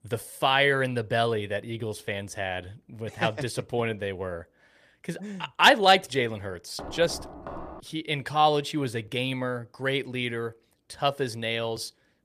The fire in the belly that Eagles fans had with how disappointed they were, because I-, I liked Jalen Hurts. Just he in college, he was a gamer, great leader, tough as nails,